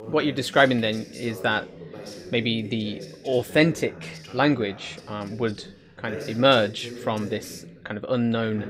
what you're describing then is that maybe the authentic language um, would kind of emerge from this kind of unknown